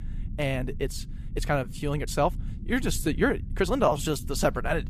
and it's it's kind of fueling itself. You're just that you're Chris Lindahl's just the separate